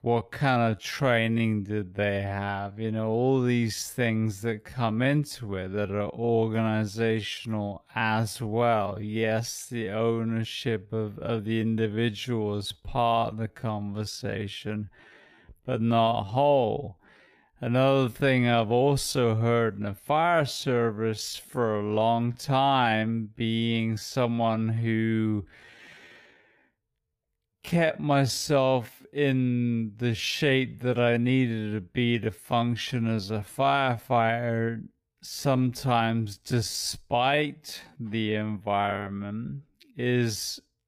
What kind of training did they have? You know, all these things that come into it that are organizational as well. Yes, the ownership of, of the individual is part of the conversation, but not whole. Another thing I've also heard in the fire service for a long time, being someone who kept myself in the shape that I needed to be to function as a firefighter, sometimes despite the environment, is